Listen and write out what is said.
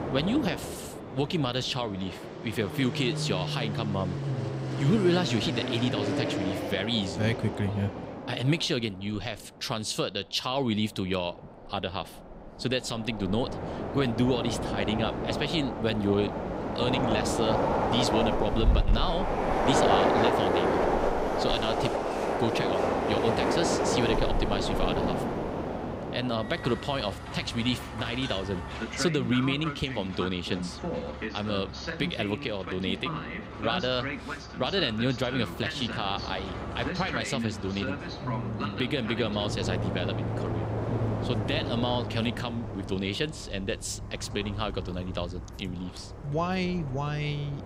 when you have working mothers' child relief if with your few kids, your high income mom. Mm. You will realize you hit the 80,000 tax relief very easily. Very quickly, yeah. And make sure, again, you have transferred the child relief to your other half. So that's something to note. Go and do all this tidying up, especially when you're earning lesser. These weren't a problem, but now these are left on the table. So another tip go check on your own taxes, see what you can optimize with your other half. And uh, back to the point of tax relief, 90,000. So the remaining came from donations. I'm a big advocate of donating, rather, Rather than you know driving a flashy car, I, I pride myself as donating mm. bigger and bigger amounts as I develop in the career. Mm-hmm. So that amount can only come with donations, and that's explaining how I got to ninety thousand in reliefs. Why why